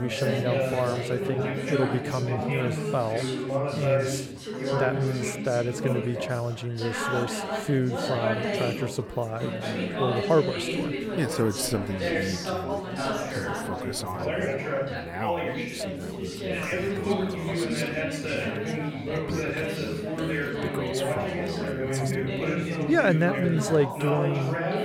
be shutting down farms i think it'll be coming here as well and that means that it's going to be challenging the source food from Tractor Supply or the hardware store. Yeah, so it's something that we can kind of focus on now so that we can create those parallel systems and uh, be able to feed the the girls from the land sustainably. Yeah, and that means like during